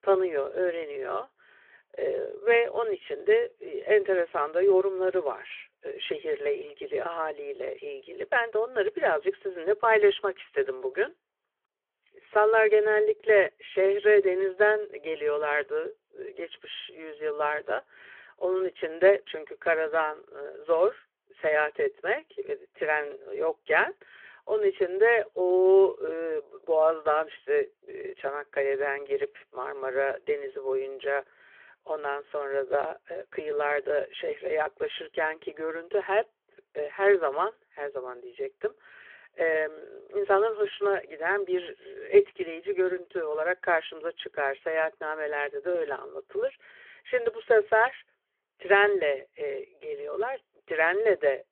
tanıyor, öğreniyor. Ve onun içinde de enteresan da yorumları var şehirle ilgili, ahaliyle ilgili. Ben de onları birazcık sizinle paylaşmak istedim bugün. İnsanlar genellikle şehre denizden geliyorlardı geçmiş yüzyıllarda. Onun için de çünkü karadan zor seyahat etmek ve tren yokken. Onun için de o boğazdan işte Çanakkale'den girip Marmara denizi boyunca ondan sonra da kıyılarda şehre yaklaşırken ki görüntü hep her zaman her zaman diyecektim. Ee, ...insanların hoşuna giden bir etkileyici görüntü olarak karşımıza çıkar. Seyahatnamelerde de öyle anlatılır. Şimdi bu sefer trenle e, geliyorlar. Trenle de